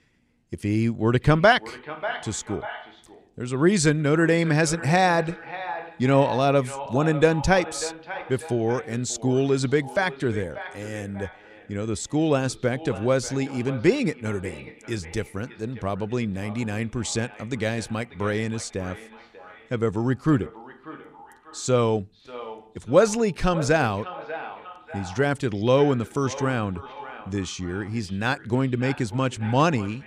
if he were to come back to school. There's a reason Notre Dame hasn't had, you know, a lot of one and done types before, and school is a big factor there. And you know the school aspect of wesley even being at notre dame is different than probably 99% of the guys mike bray and his staff have ever recruited so if wesley comes out and he's drafted low in the first round this year he's not going to make as much money